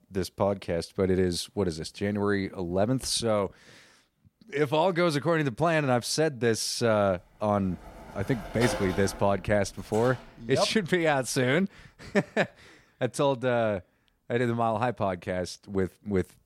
this podcast, but it is what is this January eleventh? So if all goes according to plan, and I've said this uh, on I think basically this podcast before, yep. it should be out soon. I told uh, I did the Mile High podcast with with